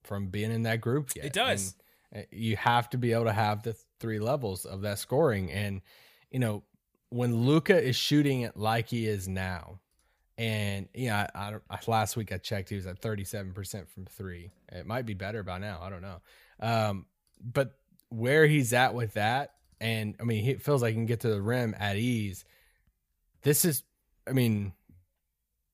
from being in that group. Yet. It does. And you have to be able to have the three levels of that scoring and you know when luca is shooting it like he is now and you know I, I last week i checked he was at 37% from three it might be better by now i don't know um, but where he's at with that and i mean he feels like he can get to the rim at ease this is i mean